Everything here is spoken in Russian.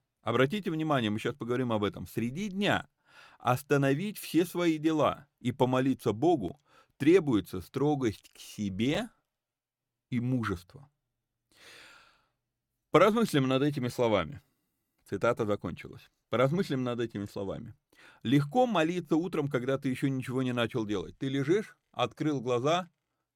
Обратите внимание, мы сейчас поговорим об этом, среди дня остановить все свои дела и помолиться Богу требуется строгость к себе и мужество. Поразмыслим над этими словами. Цитата закончилась. Поразмыслим над этими словами. Легко молиться утром, когда ты еще ничего не начал делать. Ты лежишь, открыл глаза,